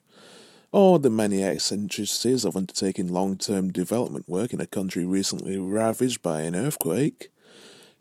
or the many eccentricities of undertaking long term development work in a country recently ravaged by an earthquake,